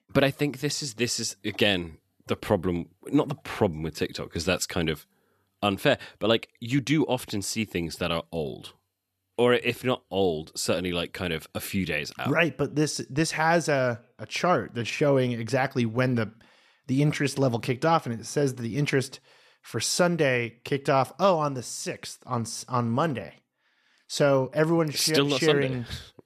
but i think this is this is again the problem not the problem with tiktok because that's kind of unfair but like you do often see things that are old or if not old certainly like kind of a few days out right but this this has a, a chart that's showing exactly when the the interest level kicked off and it says that the interest for sunday kicked off oh on the sixth on on monday so everyone's still sh- sharing sh-